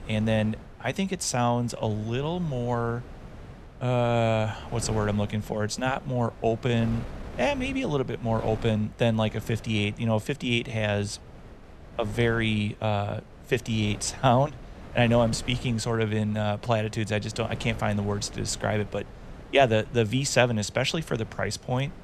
And then I think it sounds a little more uh, what's the word I'm looking for? It's not more open. Yeah, maybe a little bit more open than like a 58. You know, a 58 has. A very uh, 58 sound, and I know I'm speaking sort of in uh, platitudes. I just don't, I can't find the words to describe it, but yeah, the the V7, especially for the price point,